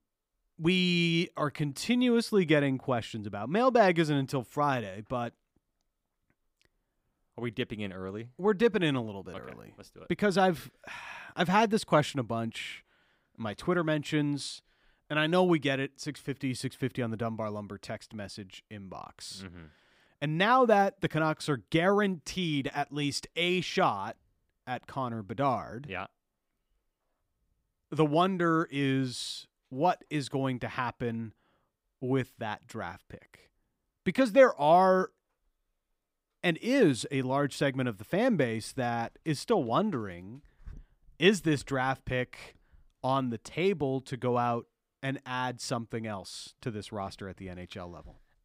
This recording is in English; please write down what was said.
we are continuously getting questions about, mailbag isn't until Friday, but. Are we dipping in early? We're dipping in a little bit okay, early. Let's do it. Because I've, I've had this question a bunch my Twitter mentions, and I know we get it 650, 650 on the Dunbar Lumber text message inbox. Mm-hmm. And now that the Canucks are guaranteed at least a shot at Connor Bedard. Yeah. The wonder is what is going to happen with that draft pick. Because there are and is a large segment of the fan base that is still wondering is this draft pick on the table to go out and add something else to this roster at the NHL level.